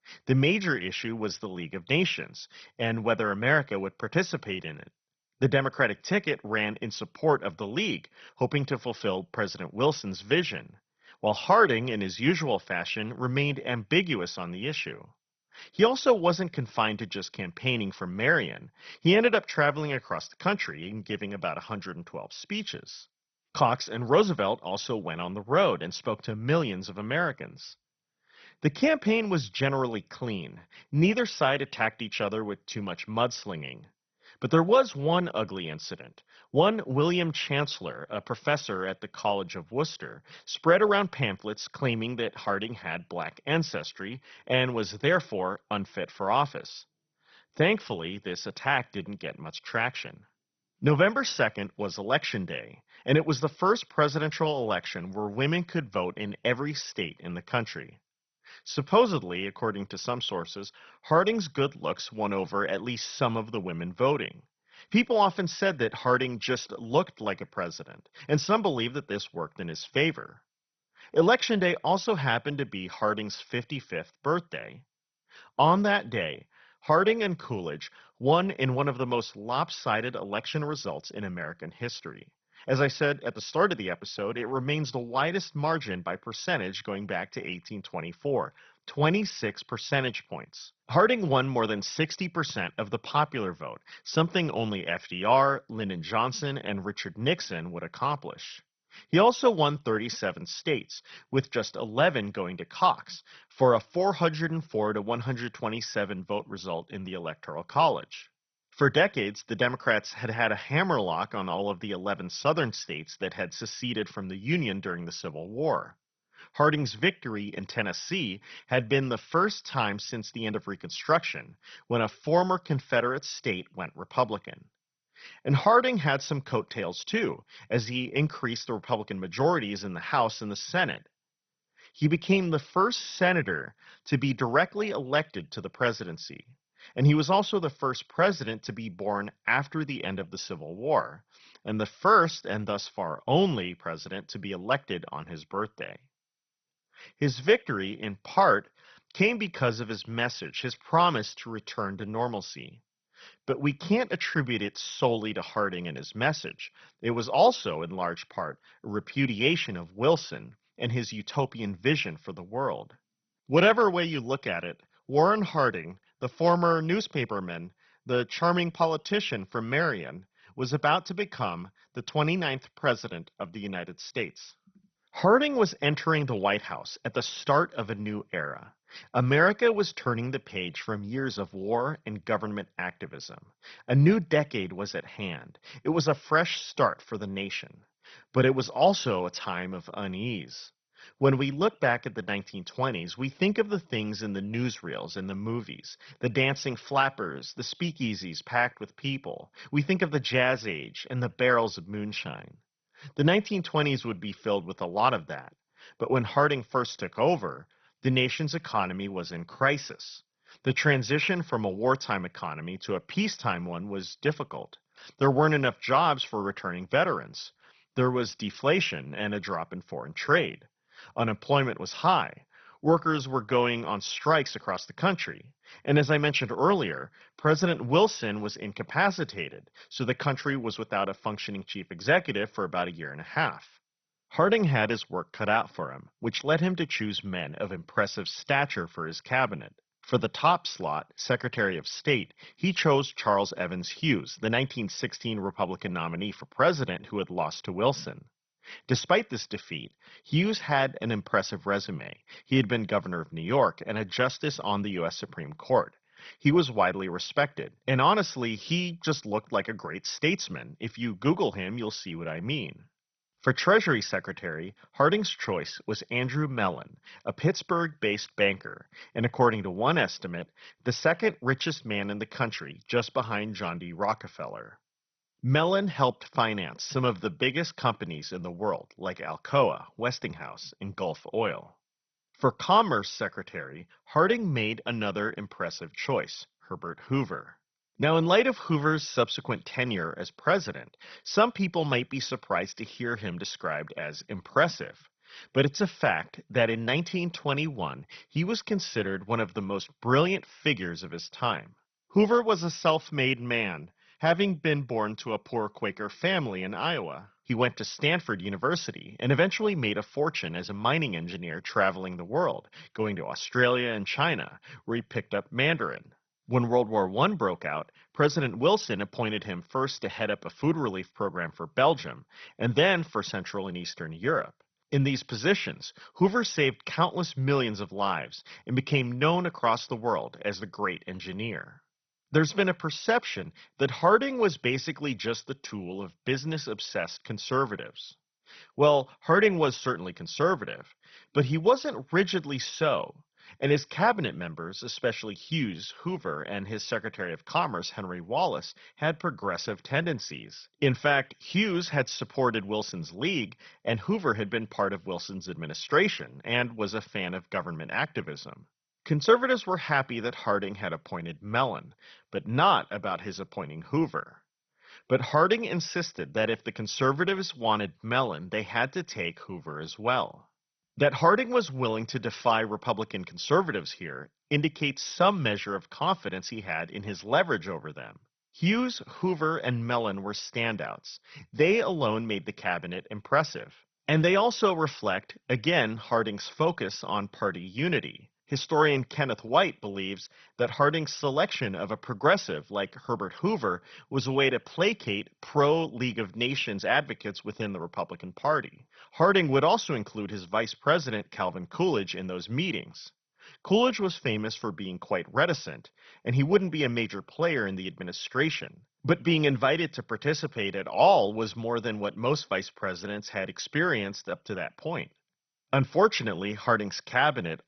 The major issue was the League of Nations and whether America would participate in it. The Democratic ticket ran in support of the league, hoping to fulfill President Wilson's vision, while Harding, in his usual fashion, remained ambiguous on the issue. He also wasn't confined to just campaigning for Marion. He ended up traveling across the country and giving about 112 speeches. Cox and Roosevelt also went on the road and spoke to millions of Americans. The campaign was generally clean. Neither side attacked each other with too much mudslinging. But there was one ugly incident. One William Chancellor, a professor at the College of Worcester, spread around pamphlets claiming that Harding had black ancestry and was therefore unfit for office. Thankfully, this attack didn't get much traction. November 2nd was election day, and it was the first presidential election where women could vote in every state in the country. Supposedly, according to some sources, Harding's good looks won over at least some of the women voting. People often said that Harding just looked like a president, and some believe that this worked in his favor. Election day also happened to be Harding's 55th birthday. On that day, Harding and Coolidge won in one of the most lopsided election results in American history. As I said at the start of the episode, it remains the widest margin by percentage, going back to 1824, 26 percentage points. Harding won more than 60% of the popular vote, something only FDR, Lyndon Johnson, and Richard Nixon would accomplish. He also won 37 states, with just 11 going to Cox, for a 404 to 127 vote result in the Electoral College. For decades, the Democrats had had a hammerlock on all of the 11 southern states that had seceded from the Union during the Civil War. Harding's victory in Tennessee had been the first time since the end of Reconstruction when a former Confederate state went Republican. And Harding had some coattails too, as he increased the Republican majorities in the House and the Senate. He became the first senator to be directly elected to the presidency. And he was also the first president to be born after the end of the Civil War, and the first and thus far only president to be elected on his birthday. His victory, in part, came because of his message, his promise to return to normalcy. But we can't attribute it solely to Harding and his message. It was also, in large part, a repudiation of Wilson and his utopian vision for the world. Whatever way you look at it, Warren Harding, the former newspaperman, the charming politician from Marion, was about to become the 29th President of the United States. Harding was entering the White House at the start of a new era. America was turning the page from years of war and government activism. A new decade was at hand. It was a fresh start for the nation. But it was also a time of unease. When we look back at the 1920s, we think of the things in the newsreels and the movies, the dancing flappers, the speakeasies packed with people. We think of the Jazz Age and the barrels of moonshine. The 1920s would be filled with a lot of that. But when Harding first took over, the nation's economy was in crisis. The transition from a wartime economy to a peacetime one was difficult. There weren't enough jobs for returning veterans. There was deflation and a drop in foreign trade. Unemployment was high. Workers were going on strikes across the country. And as I mentioned earlier, President Wilson was incapacitated, so the country was without a functioning chief executive for about a year and a half. Harding had his work cut out for him, which led him to choose men of impressive stature for his cabinet. For the top slot, Secretary of State, he chose Charles Evans Hughes, the nineteen sixteen Republican nominee for president who had lost to Wilson. Despite this defeat, Hughes had an impressive resume. He had been Governor of New York and a justice on the U.S. Supreme Court. He was widely respected, and honestly, he just looked like a great statesman. If you Google him, you'll see what I mean. For Treasury Secretary, Harding's choice was Andrew Mellon, a Pittsburgh based banker, and according to one estimate, the second richest man in the country, just behind John D. Rockefeller. Mellon helped finance some of the biggest companies in the world, like Alcoa, Westinghouse, and Gulf Oil. For Commerce Secretary, Harding made another impressive choice Herbert Hoover. Now, in light of Hoover's subsequent tenure as president, some people might be surprised to hear him described as impressive. But it's a fact that in 1921 he was considered one of the most brilliant figures of his time. Hoover was a self made man. Having been born to a poor Quaker family in Iowa, he went to Stanford University and eventually made a fortune as a mining engineer traveling the world, going to Australia and China, where he picked up Mandarin. When World War I broke out, President Wilson appointed him first to head up a food relief program for Belgium, and then for Central and Eastern Europe. In these positions, Hoover saved countless millions of lives and became known across the world as the Great Engineer. There's been a perception that Harding was basically just the tool of business obsessed conservatives. Well, Harding was certainly conservative, but he wasn't rigidly so, and his cabinet members, especially Hughes, Hoover, and his Secretary of Commerce Henry Wallace, had progressive tendencies. In fact, Hughes had supported Wilson's League, and Hoover had been part of Wilson's administration and was a fan of government activism. Conservatives were happy that Harding had appointed Mellon, but not about his appointing Hoover. But Harding insisted that if the conservatives wanted Mellon, they had to take Hoover as well. That Harding was willing to defy Republican conservatives here indicates some measure of confidence he had in his leverage over them. Hughes, Hoover, and Mellon were standouts. They alone made the cabinet impressive. And they also reflect, again, Harding's focus on party unity. Historian Kenneth White believes that Harding's selection of a progressive like Herbert Hoover was a way to placate pro League of Nations advocates within the Republican Party. Harding would also include his vice president, Calvin Coolidge, in those meetings. Coolidge was famous for being quite reticent, and he wouldn't be a major player in the administration. But being invited to participate at all was more than what most vice presidents had experienced up to that point. Unfortunately, Harding's cabinet